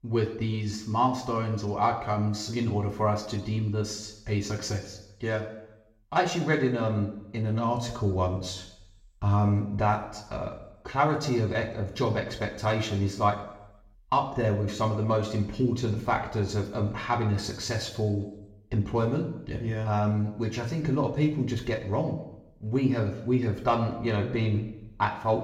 with these milestones or outcomes in order for us to deem this a success. Yeah. I actually read in um in an article once um, that uh, clarity of of job expectation is like up there with some of the most important factors of of having a successful employment. Yeah. Yeah. Um, Which I think a lot of people just get wrong. We have we have done you know Mm -hmm. been at fault